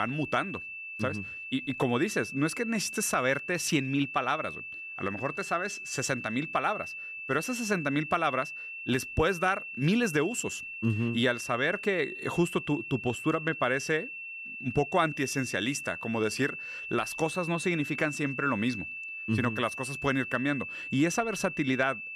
mutando, ¿sabes? Uh-huh. Y, y como dices, no es que necesites saberte cien mil palabras, wey. a lo mejor te sabes sesenta mil palabras, pero esas sesenta mil palabras les puedes dar miles de usos. Uh-huh. Y al saber que justo tu, tu postura me parece un poco anti esencialista, como decir, las cosas no significan siempre lo mismo sino uh-huh. que las cosas pueden ir cambiando y esa versatilidad